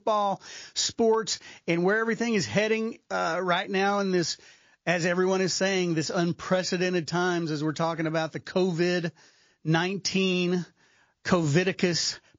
sports, and where everything is heading uh, right now in this. As everyone is saying, this unprecedented times as we're talking about the COVID 19, COVIDicus,